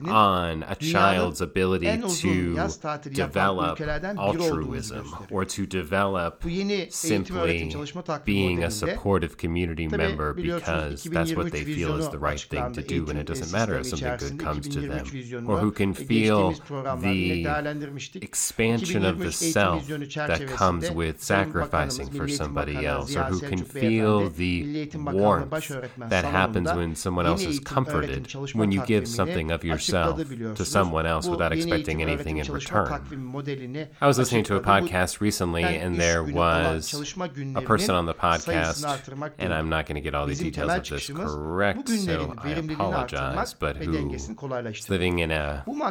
on a child's ability to develop altruism or to develop simply being a supportive community member because that's what they feel is the right thing to do and it doesn't matter if something good comes to them or who can feel the expansion of the self that comes with sacrificing for somebody else or who can feel the warmth that happens when someone else is comforted when you give something of yourself to someone else without expecting anything in return i was listening to a podcast recently and there was a person on the podcast and i'm not going to get all the details of this correct so i apologize but who was living in a